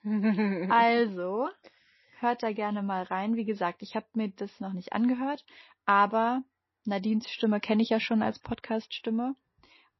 also hört da gerne mal rein. Wie gesagt, ich habe mir das noch nicht angehört, aber Nadines Stimme kenne ich ja schon als Podcast-Stimme